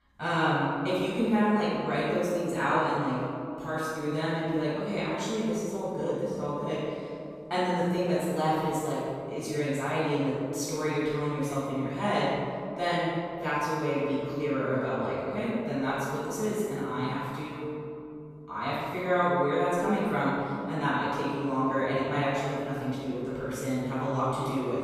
um if you can kind of like write those things out and like parse through them and be like okay actually this is all good this is all good and then the thing that's left is like is your anxiety and the story you're telling yourself in your head then that's a way to be clearer about like okay then that's what this is and i have to i have to figure out where that's coming from and that might take you longer and it might actually have nothing to do with the person and have a lot to do